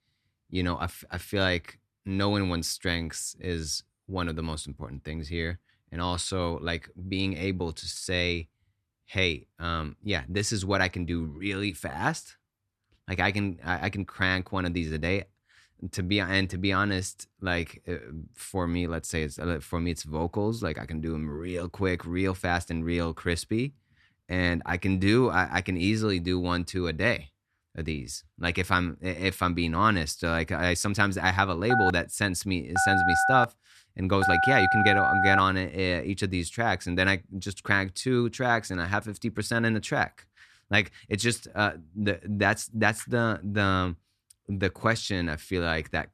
you know, I, f- I feel like knowing one's strengths is one of the most important things here. And also like being able to say, Hey, um, yeah, this is what I can do really fast. Like I can, I can crank one of these a day. To be and to be honest, like for me, let's say it's for me, it's vocals. Like I can do them real quick, real fast, and real crispy. And I can do, I, I can easily do one two a day. Of these like if I'm if I'm being honest, like I sometimes I have a label that sends me sends me stuff and goes like yeah, you can get on get on a, a, each of these tracks and then I just crank two tracks and I have 50% in the track. Like it's just uh, the that's that's the the the question I feel like that